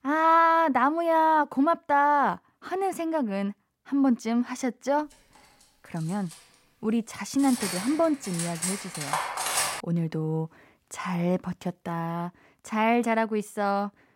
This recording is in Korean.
아 나무야 고맙다 하는 생각은 한 번쯤 하셨죠?그러면 우리 자신한테도 한 번쯤 이야기해 주세요.오늘도 잘 버텼다 잘 자라고 있어